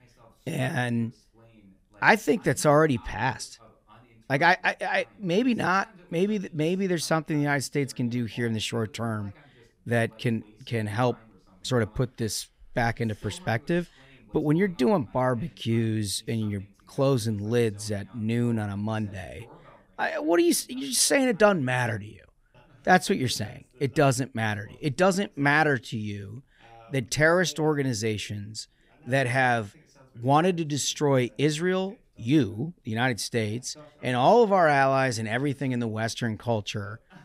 and i think that's already passed like I, I i maybe not maybe maybe there's something the united states can do here in the short term that can can help sort of put this back into perspective but when you're doing barbecues and you're closing lids at noon on a monday I, what are you you're just saying it does not matter to you that's what you're saying it doesn't matter to you it doesn't matter to you that terrorist organizations that have wanted to destroy Israel, you, the United States, and all of our allies and everything in the Western culture